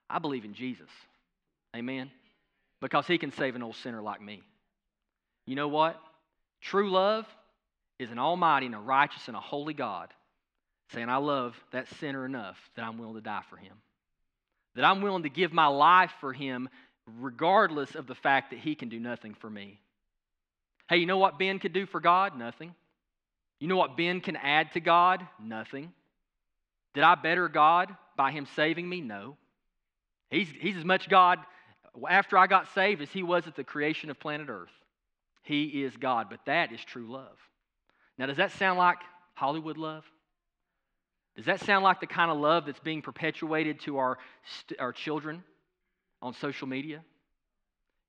I believe in Jesus. Amen. Because he can save an old sinner like me. You know what? True love is an almighty and a righteous and a holy God saying, I love that sinner enough that I'm willing to die for him. That I'm willing to give my life for him, regardless of the fact that he can do nothing for me. Hey, you know what Ben could do for God? Nothing. You know what Ben can add to God? Nothing. Did I better God by him saving me? No. He's, he's as much God. After I got saved, as he was at the creation of planet Earth, he is God. But that is true love. Now, does that sound like Hollywood love? Does that sound like the kind of love that's being perpetuated to our, st- our children on social media?